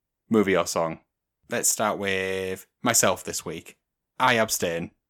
movie or song. Let's start with myself this week. I abstain.